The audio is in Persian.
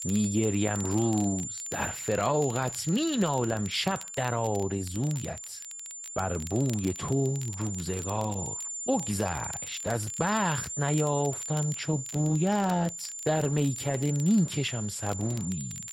می گریم روز در فراغت مینالم شب در آرزویت بر بوی تو روزگار بگذشت از بخت نیافتم چو بویت در میکده میکشم کشم سبوی